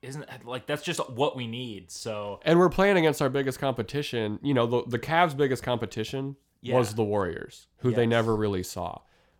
isn't like that's just what we need. So And we're playing against our biggest competition. You know, the the Cavs biggest competition was the Warriors, who they never really saw.